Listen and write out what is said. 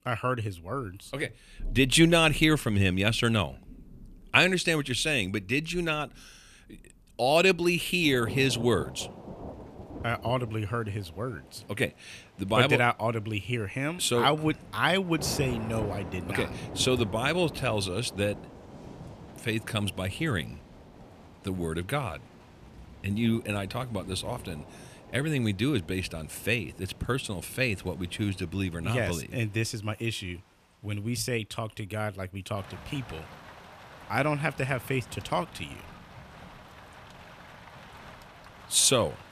I heard his words. Okay. Did you not hear from him? Yes or no? I understand what you're saying, but did you not audibly hear his words? I audibly heard his words. Okay. The Bible but did I audibly hear him? So I would I would say no, I did okay. not. Okay. So the Bible tells us that faith comes by hearing the word of God. And you and I talk about this often. Everything we do is based on faith. It's personal faith what we choose to believe or not yes, believe. And this is my issue. When we say talk to God like we talk to people, I don't have to have faith to talk to you. So